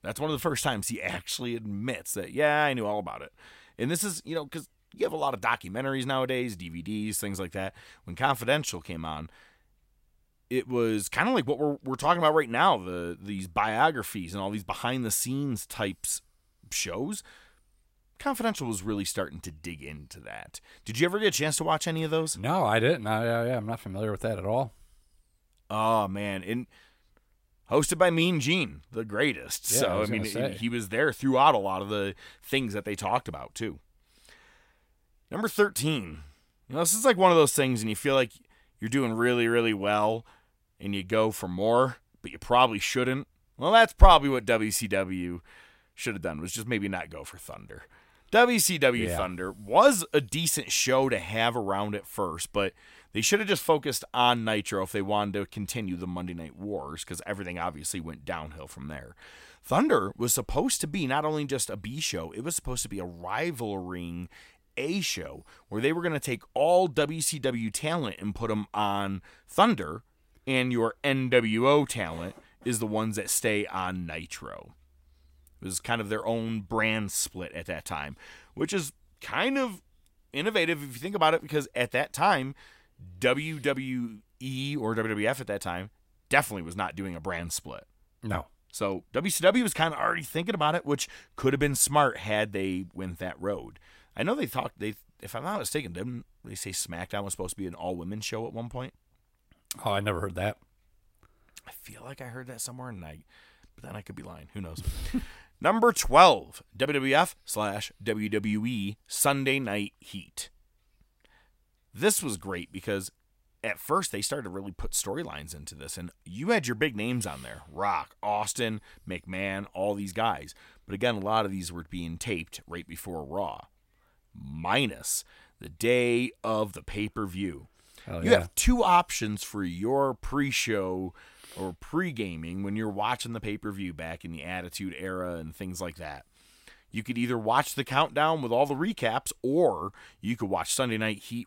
That's one of the first times he actually admits that, yeah, I knew all about it. And this is, you know, because you have a lot of documentaries nowadays, DVDs, things like that. When Confidential came on, it was kind of like what we're, we're talking about right now—the these biographies and all these behind-the-scenes types shows. Confidential was really starting to dig into that. Did you ever get a chance to watch any of those? No, I didn't. I, uh, yeah, I'm not familiar with that at all. Oh man! And. Hosted by Mean Gene, the greatest. Yeah, so I, was I mean, say. he was there throughout a lot of the things that they talked about too. Number thirteen. You know, this is like one of those things, and you feel like you're doing really, really well, and you go for more, but you probably shouldn't. Well, that's probably what WCW should have done was just maybe not go for Thunder. WCW yeah. Thunder was a decent show to have around at first, but they should have just focused on nitro if they wanted to continue the monday night wars because everything obviously went downhill from there. thunder was supposed to be not only just a b-show, it was supposed to be a rivaling a-show where they were going to take all wcw talent and put them on thunder and your nwo talent is the ones that stay on nitro. it was kind of their own brand split at that time, which is kind of innovative if you think about it because at that time, WWE or WWF at that time definitely was not doing a brand split. No. So WCW was kind of already thinking about it, which could have been smart had they went that road. I know they thought they, if I'm not mistaken, didn't they say SmackDown was supposed to be an all women show at one point? Oh, I never heard that. I feel like I heard that somewhere and I but then I could be lying. Who knows? Number twelve, WWF slash WWE Sunday night heat. This was great because at first they started to really put storylines into this, and you had your big names on there Rock, Austin, McMahon, all these guys. But again, a lot of these were being taped right before Raw, minus the day of the pay per view. Oh, yeah. You have two options for your pre show or pre gaming when you're watching the pay per view back in the Attitude era and things like that. You could either watch the countdown with all the recaps or you could watch Sunday Night Heat